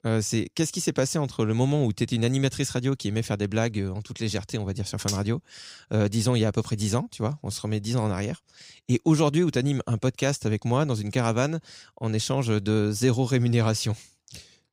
c'est qu'est-ce qui s'est passé entre le moment où tu étais une animatrice radio qui aimait faire des blagues en toute légèreté, on va dire, sur Fun radio, euh, disons il y a à peu près 10 ans, tu vois, on se remet 10 ans en arrière, et aujourd'hui où tu animes un podcast avec moi dans une caravane en échange de zéro rémunération